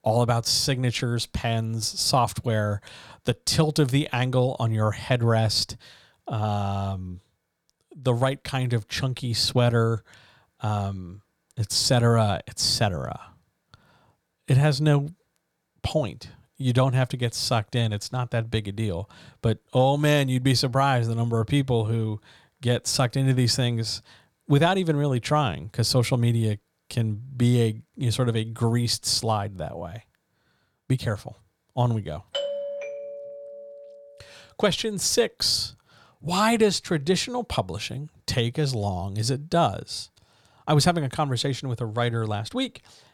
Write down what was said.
all about signatures pens software the tilt of the angle on your headrest um, the right kind of chunky sweater etc um, etc cetera, et cetera. it has no point you don't have to get sucked in. It's not that big a deal. But oh man, you'd be surprised the number of people who get sucked into these things without even really trying, because social media can be a you know, sort of a greased slide that way. Be careful. On we go. Question six Why does traditional publishing take as long as it does? I was having a conversation with a writer last week.